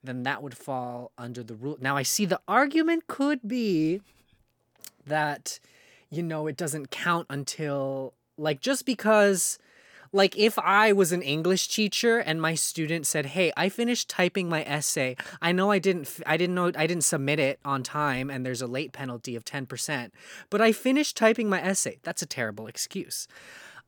then that would fall under the rule now i see the argument could be that you know it doesn't count until like just because like if i was an english teacher and my student said hey i finished typing my essay i know i didn't i didn't know i didn't submit it on time and there's a late penalty of 10% but i finished typing my essay that's a terrible excuse